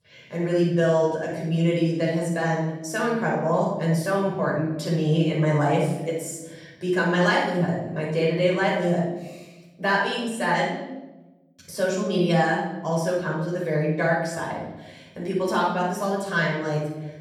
and really build a community that has been so incredible and so important to me in my life. It's become my livelihood, my day to day livelihood. That being said, Social media also comes with a very dark side. And people talk about this all the time like